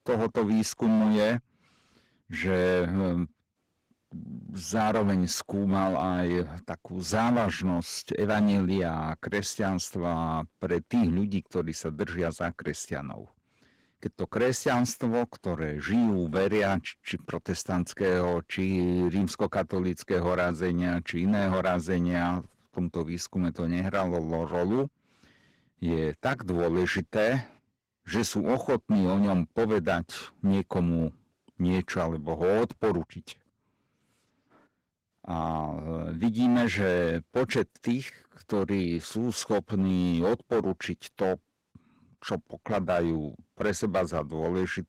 tohoto výskumu je, že zároveň skúmal aj takú závažnosť evanelia a kresťanstva pre tých ľudí, ktorí sa držia za kresťanov. Keď to kresťanstvo, ktoré žijú, veria, či protestantského, či rímskokatolického rázenia, či iného rázenia, v tomto výskume to nehralo rolu, je tak dôležité, že sú ochotní o ňom povedať niekomu niečo, alebo ho odporučiť. A vidíme, že počet tých, ktorí sú schopní odporučiť to, čo pokladajú pre seba za